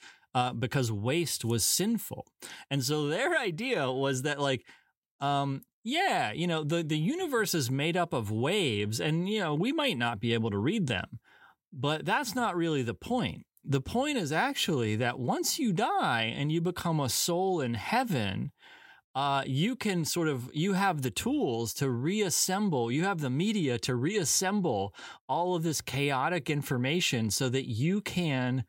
uh, because waste was sinful. And so their idea was that, like, um, yeah, you know, the, the universe is made up of waves and, you know, we might not be able to read them, but that's not really the point. The point is actually that once you die and you become a soul in heaven, uh, you can sort of you have the tools to reassemble. You have the media to reassemble all of this chaotic information, so that you can